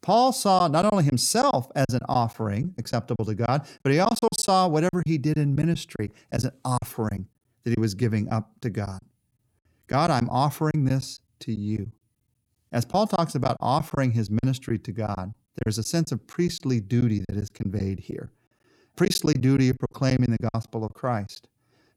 Paul saw not only himself as an offering acceptable to God, but he also saw whatever he did in ministry as an offering that he was giving up to God. God, I'm offering this to you. As Paul talks about offering his ministry to God, there is a sense of priestly duty that is conveyed here priestly duty of proclaiming the gospel of Christ.